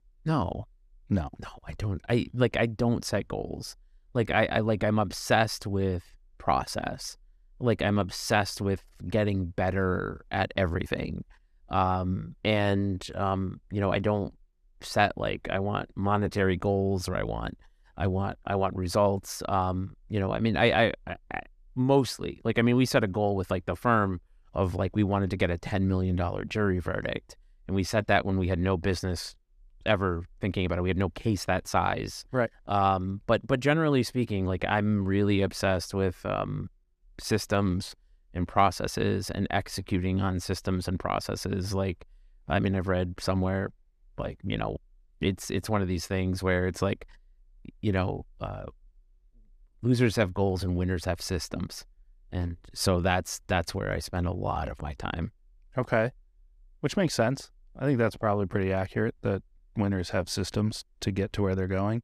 no no no i don't i like i don't set goals like i i like i'm obsessed with process like i'm obsessed with getting better at everything um and um you know i don't set like i want monetary goals or i want I want, I want results. Um, you know, I mean, I, I, I, mostly. Like, I mean, we set a goal with like the firm of like we wanted to get a ten million dollar jury verdict, and we set that when we had no business ever thinking about it. We had no case that size, right? Um, but, but generally speaking, like, I'm really obsessed with um, systems and processes and executing on systems and processes. Like, I mean, I've read somewhere, like, you know, it's, it's one of these things where it's like you know uh, losers have goals and winners have systems and so that's that's where i spend a lot of my time okay which makes sense i think that's probably pretty accurate that winners have systems to get to where they're going